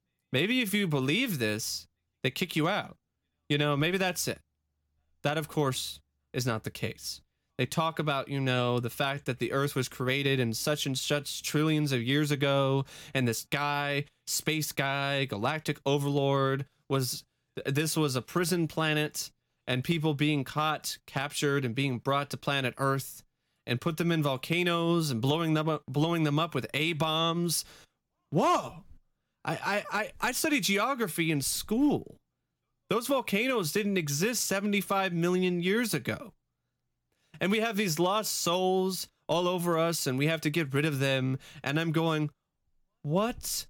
maybe if you believe this they kick you out you know maybe that's it that of course is not the case they talk about you know the fact that the earth was created in such and such trillions of years ago and this guy space guy galactic overlord was this was a prison planet and people being caught, captured, and being brought to planet Earth, and put them in volcanoes, and blowing them, up, blowing them up with a bombs. Whoa! I, I, I studied geography in school. Those volcanoes didn't exist 75 million years ago. And we have these lost souls all over us, and we have to get rid of them. And I'm going, what